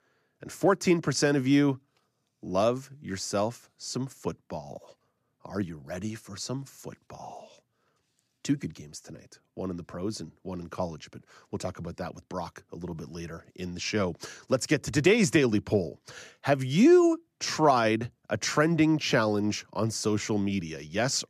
and 14% of you love yourself some football. Are you ready for some football? Two good games tonight, one in the pros and one in college. But we'll talk about that with Brock a little bit later in the show. Let's get to today's daily poll. Have you tried a trending challenge on social media? Yes